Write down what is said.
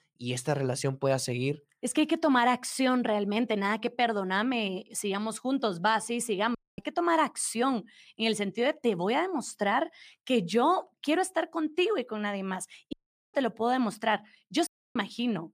y esta relación pueda seguir? Es que hay que tomar acción realmente, nada que perdonarme, sigamos juntos, va, sí, sigamos. hay que tomar acción en el sentido de te voy a demostrar que yo quiero estar contigo y con nadie más. te lo puedo demostrar? Yo imagino,